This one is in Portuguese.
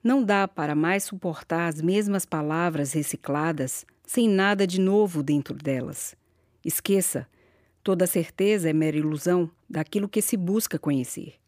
Não dá para mais suportar as mesmas palavras recicladas sem nada de novo dentro delas. Esqueça, toda certeza é mera ilusão daquilo que se busca conhecer.